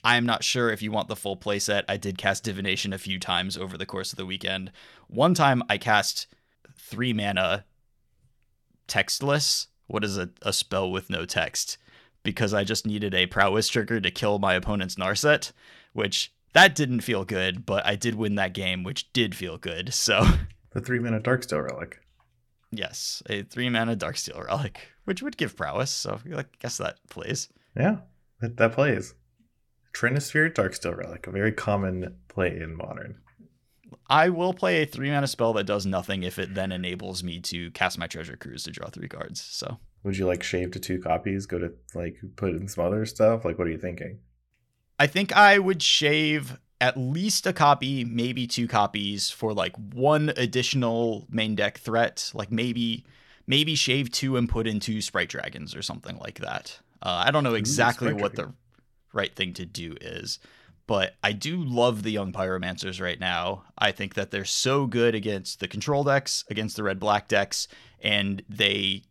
I'm not sure if you want the full play set I did cast Divination a few times over the course of the weekend. One time I cast three mana textless. What is a, a spell with no text? Because I just needed a prowess trigger to kill my opponent's Narset, which that didn't feel good, but I did win that game, which did feel good. So the three mana Darksteel Relic. Yes, a three mana Darksteel Relic, which would give prowess. So, I guess that plays. Yeah, that that plays. Trinisphere, Darksteel Relic, a very common play in modern. I will play a three mana spell that does nothing if it then enables me to cast my Treasure Cruise to draw three cards. So. Would you like shave to two copies? Go to like put in some other stuff. Like, what are you thinking? I think I would shave at least a copy maybe two copies for like one additional main deck threat like maybe maybe shave two and put in two sprite dragons or something like that uh, i don't know exactly what dragon. the right thing to do is but i do love the young pyromancers right now i think that they're so good against the control decks against the red black decks and they